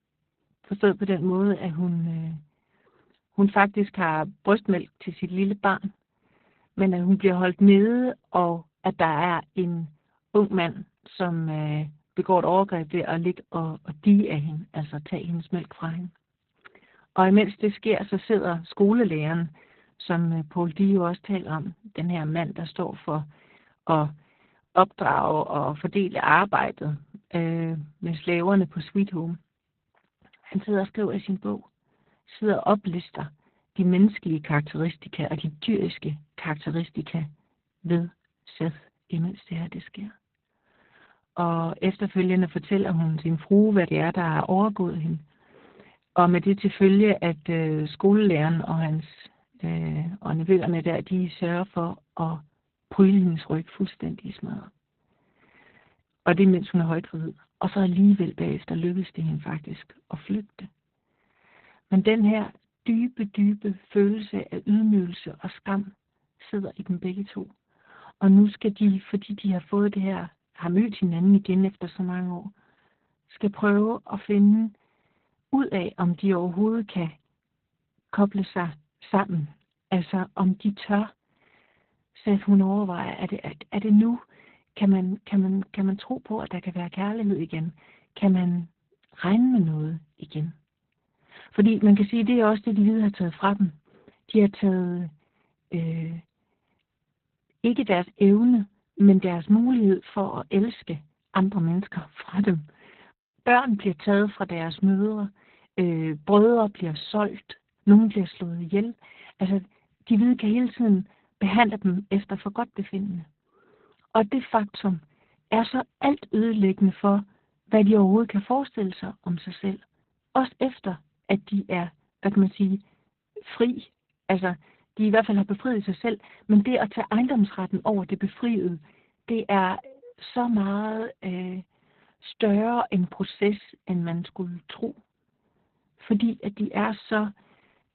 forstået på den måde, at hun, øh, hun faktisk har brystmælk til sit lille barn men at hun bliver holdt nede, og at der er en ung mand, som begår et overgreb ved at ligge og dige af hende, altså tage hendes mælk fra hende. Og imens det sker, så sidder skolelæreren, som Paul Dio også taler om, den her mand, der står for at opdrage og fordele arbejdet med slaverne på Sweet Home. Han sidder og skriver i sin bog, sidder og oplister de menneskelige karakteristika og de dyriske karakteristika ved Seth, imens det her det sker. Og efterfølgende fortæller hun sin frue, hvad det er, der er overgået hende. Og med det tilfølge, at øh, skolelæreren og hans øh, og der, de sørger for at bryde hendes ryg fuldstændig i Og det, mens hun er højgrevet. Og så alligevel bagefter lykkes det hende faktisk at flygte. Men den her dybe, dybe følelse af ydmygelse og skam, sidder i dem begge to. Og nu skal de, fordi de har fået det her, har mødt hinanden igen efter så mange år, skal prøve at finde ud af, om de overhovedet kan koble sig sammen. Altså, om de tør, så hun overvejer, er det, er det nu, kan man, kan, man, kan man tro på, at der kan være kærlighed igen? Kan man regne med noget igen? Fordi man kan sige, det er også det, de hvide har taget fra dem. De har taget... Øh, ikke deres evne, men deres mulighed for at elske andre mennesker fra dem. Børn bliver taget fra deres mødre, øh, brødre bliver solgt, nogen bliver slået ihjel. Altså, de hvide kan hele tiden behandle dem efter for godt befindende. Og det faktum er så alt ødelæggende for, hvad de overhovedet kan forestille sig om sig selv. Også efter, at de er, hvad kan man sige, fri. Altså... De i hvert fald har befriet sig selv, men det at tage ejendomsretten over det befriede, det er så meget øh, større en proces, end man skulle tro. Fordi at de er så